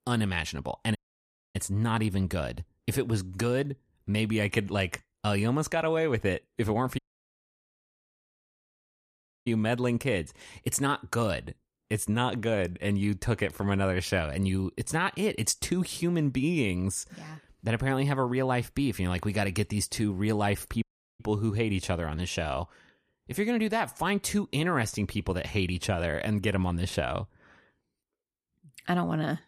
unimaginable and it's not even good. If it was good, maybe I could like, Oh, you almost got away with it. If it weren't for you meddling kids, it's not good. It's not good. And you took it from another show and you, it's not it. It's two human beings yeah. that apparently have a real life beef. And you're like, we got to get these two real life people who hate each other on the show. If you're going to do that, find two interesting people that hate each other and get them on the show. I don't want